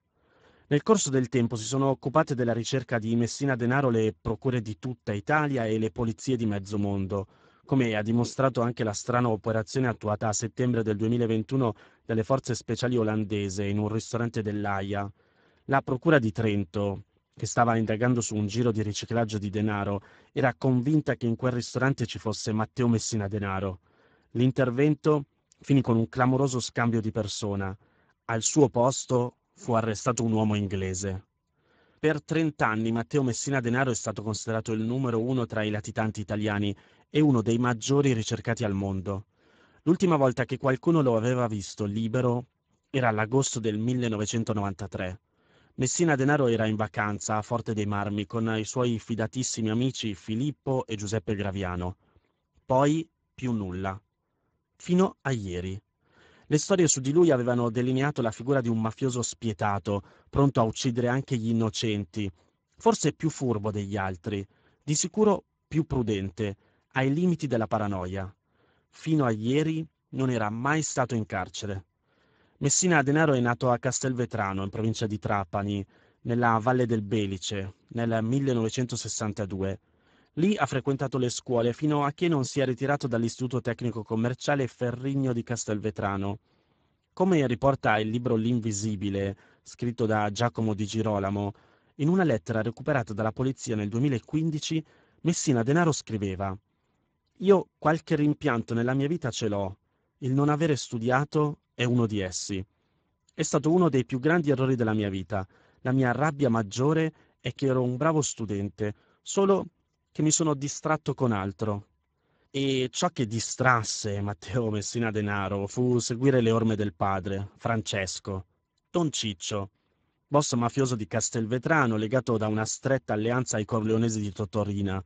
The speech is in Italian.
Nel corso del tempo si sono occupate della ricerca di Messina Denaro le procure di tutta Italia e le polizie di mezzo mondo, come ha dimostrato anche la strana operazione attuata a settembre del 2021 dalle forze speciali olandese in un ristorante dell'Aia, la procura di Trento che stava indagando su un giro di riciclaggio di denaro, era convinta che in quel ristorante ci fosse Matteo Messina Denaro. L'intervento finì con un clamoroso scambio di persona. Al suo posto fu arrestato un uomo inglese. Per 30 anni Matteo Messina Denaro è stato considerato il numero uno tra i latitanti italiani e uno dei maggiori ricercati al mondo. L'ultima volta che qualcuno lo aveva visto libero era all'agosto del 1993. Messina Denaro era in vacanza a Forte dei Marmi con i suoi fidatissimi amici Filippo e Giuseppe Graviano. Poi più nulla. Fino a ieri. Le storie su di lui avevano delineato la figura di un mafioso spietato, pronto a uccidere anche gli innocenti, forse più furbo degli altri, di sicuro più prudente, ai limiti della paranoia. Fino a ieri non era mai stato in carcere. Messina Denaro è nato a Castelvetrano, in provincia di Trapani, nella valle del Belice, nel 1962. Lì ha frequentato le scuole, fino a che non si è ritirato dall'Istituto Tecnico Commerciale Ferrigno di Castelvetrano. Come riporta il libro L'Invisibile, scritto da Giacomo Di Girolamo, in una lettera recuperata dalla polizia nel 2015, Messina Denaro scriveva: Io qualche rimpianto nella mia vita ce l'ho. Il non avere studiato è uno di essi. È stato uno dei più grandi errori della mia vita. La mia rabbia maggiore è che ero un bravo studente, solo che mi sono distratto con altro. E ciò che distrasse Matteo Messina denaro fu seguire le orme del padre, Francesco, Don Ciccio, boss mafioso di Castelvetrano legato da una stretta alleanza ai Corleonesi di Totorina,